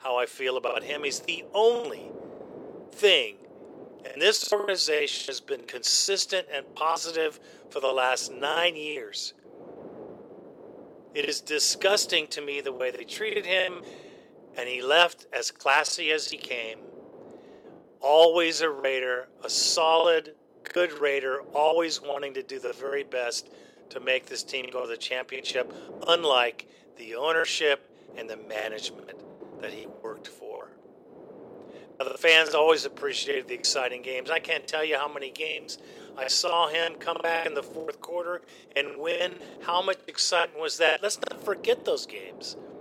how I feel about him. He's the only thing. And this organization has been consistent and positive for the last nine years. It is disgusting to me the way they treated him. And he left as classy as he came. Always a Raider, a solid, good Raider, always wanting to do the very best to make this team go to the championship, unlike the ownership and the management that he worked for. Now, the fans always appreciated the exciting games. I can't tell you how many games I saw him come back in the fourth quarter and win. How much excitement was that? Let's not forget those games.